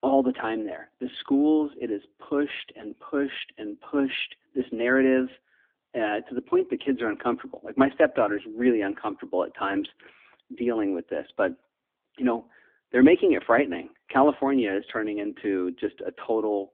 all the time there. The schools, it is pushed and pushed and pushed this narrative uh, to the point the kids are uncomfortable. Like my stepdaughter is really uncomfortable at times dealing with this, but you know, they're making it frightening. California is turning into just a total,